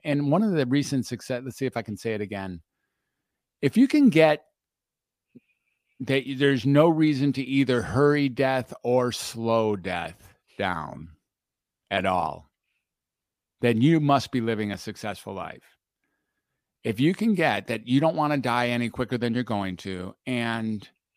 and one of the recent success let's see if I can say it again, if you can get that there's no reason to either hurry death or slow death down at all, then you must be living a successful life. If you can get that you don't want to die any quicker than you're going to and